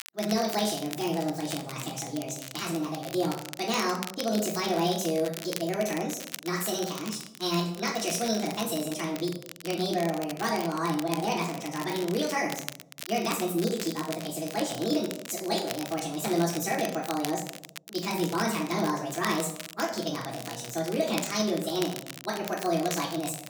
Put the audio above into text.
with no inflation or very little inflation over the last 10 or so years, it hasn't been that big of a deal. But now people need to find a way to get bigger returns, not sit in cash, and not that you're swinging for the fences and trying to beat your neighbor or your brother in law and whatever their investment returns are. But in real terms, your investments need to keep up with the pace of inflation. And even lately, unfortunately, some of the most conservative portfolios. Because these bonds haven't done well as rates rise, aren't keeping up with inflation. So it's really kind of time to examine what your portfolio looks like in this